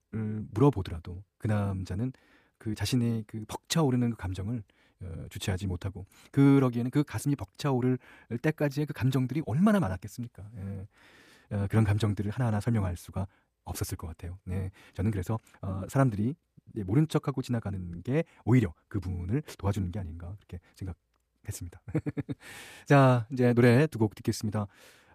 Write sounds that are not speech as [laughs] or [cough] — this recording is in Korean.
물어보더라도 그 남자는 그 자신의 그 벅차 오르는 그 감정을 주체하지 못하고 그러기에는 그 가슴이 벅차 오를 때까지의 그 감정들이 얼마나 많았겠습니까? 예. 그런 감정들을 하나하나 설명할 수가 없었을 것 같아요. 네, 예. 저는 그래서 사람들이 네, 모른 척하고 지나가는 게 오히려 그분을 도와주는 게 아닌가 그렇게 생각했습니다 [laughs] 자 이제 노래 두곡 듣겠습니다